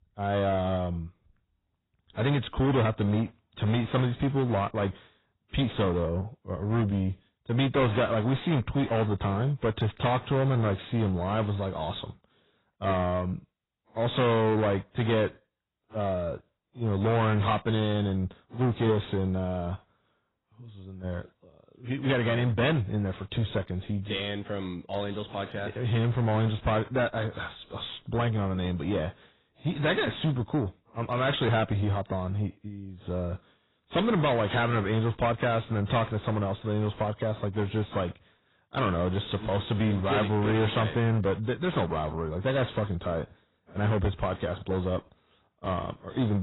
I um, I think it's cool to have to meet to meet some of these people a lot, like Pete Soto, or Ruby. To meet those guys, like we see him tweet all the time, but to talk to him and like see him live was like awesome. Um, also, like to get uh, you know Lauren hopping in and Lucas and uh, who was in there. Uh, we, we got a guy named Ben in there for two seconds. He just, Dan from All Angels podcast. Him from All Angels Podcast. That I, I was blanking on the name, but yeah, he that guy's super cool. I'm, I'm actually happy he hopped on. He, he's uh, Something about like having an angels podcast and then talking to someone else in the angels podcast. Like, there's just like, I don't know, just supposed to be rivalry or something, but there's no rivalry. Like, that guy's fucking tight. And I hope his podcast blows up um, or even